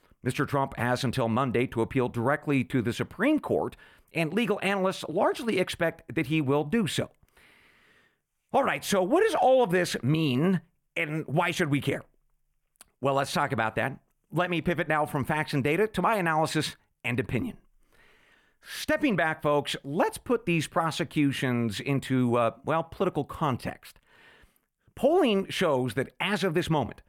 Mr. Trump has until Monday to appeal directly to the Supreme Court, and legal analysts largely expect that he will do so. All right, so what does all of this mean and why should we care? Well, let's talk about that. Let me pivot now from facts and data to my analysis and opinion. Stepping back, folks, let's put these prosecutions into, uh, well, political context. Polling shows that as of this moment,